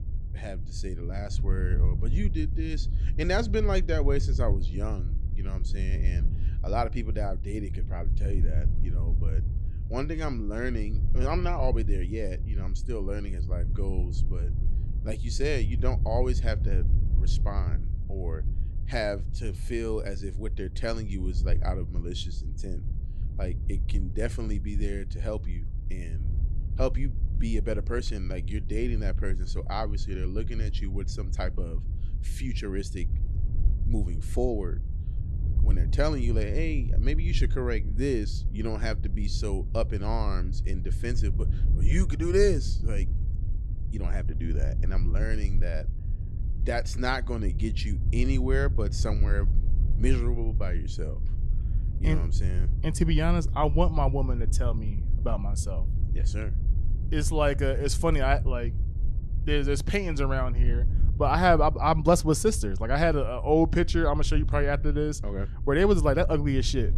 have to say the last word or but you did this. And that's been like that way since I was young, you know what I'm saying? And a lot of people that I've dated could probably tell you that, you know, but one thing I'm learning I mean, I'm not always there yet, you know, I'm still learning as life goes, but like you said, you don't always have to respond or have to feel as if what they're telling you is like out of malicious intent. Like it can definitely be there to help you and help you be a better person. Like you're dating that person. So obviously they're looking at you with some type of futuristic moving forward. When they're telling you, like, hey, maybe you should correct this, you don't have to be so up in arms and defensive, but well, you could do this. Like you don't have to do that. And I'm learning that. That's not going to get you anywhere but somewhere miserable by yourself. You and, know what I'm saying? And to be honest, I want my woman to tell me about myself. Yes, sir. It's like a, it's funny. I like there's there's pains around here, but I have I, I'm blessed with sisters. Like I had an old picture I'm gonna show you probably after this. Okay, where they was like that ugly as shit.